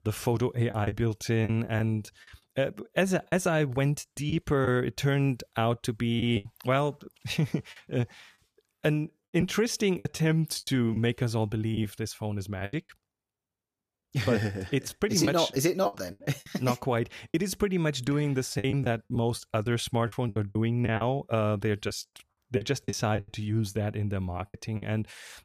the photo AI built in, and uh, as as I went deeper, it turned out to be well, an interesting attempt to make us all believe this phone is magic. But it's pretty is it much. Not, is it not then? not quite. It is pretty much doing the same that most other smartphones are doing now. Uh, they're just they just decided to use that in their marketing and